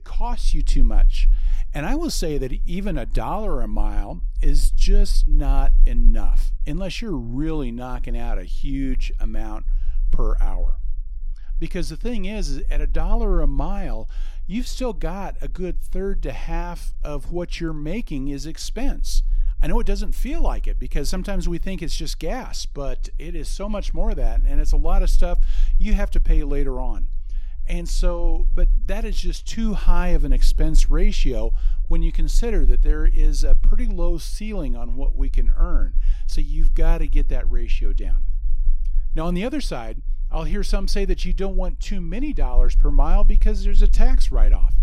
costs you too much. And I will say that even a dollar a mile is just not enough unless you're really knocking out a huge amount per hour. Because the thing is, is at a dollar a mile, you've still got a good third to half of what you're making is expense. I know it doesn't feel like it because sometimes we think it's just gas, but it is so much more of that. And it's a lot of stuff you have to pay later on. And so, but that is just too high of an expense ratio when you consider that there is a pretty low ceiling on what we can earn. So you've got to get that ratio down. Now, on the other side, I'll hear some say that you don't want too many dollars per mile because there's a tax write-off.